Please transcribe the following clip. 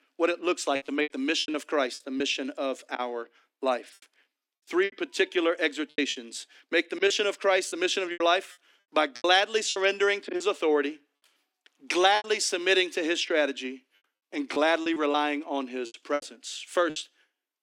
what it looks like to make the mission of christ the mission of our life three particular exhortations make the mission of christ the mission of your life by gladly surrendering to his authority gladly submitting to his strategy and gladly relying on his presence. First,